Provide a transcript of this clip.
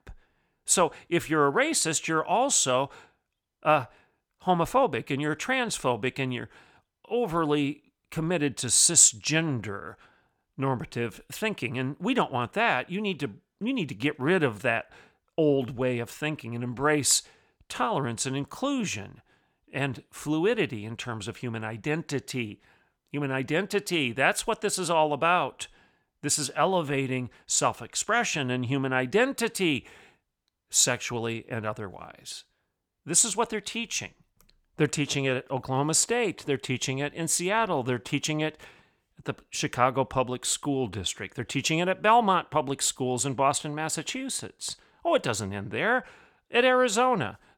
so if you're a racist you're also uh, homophobic and you're transphobic and you're overly committed to cisgender normative thinking and we don't want that you need to you need to get rid of that old way of thinking and embrace tolerance and inclusion and fluidity in terms of human identity human identity that's what this is all about this is elevating self expression and human identity sexually and otherwise this is what they're teaching they're teaching it at oklahoma state they're teaching it in seattle they're teaching it at the Chicago Public School District. They're teaching it at Belmont Public Schools in Boston, Massachusetts. Oh, it doesn't end there. At Arizona,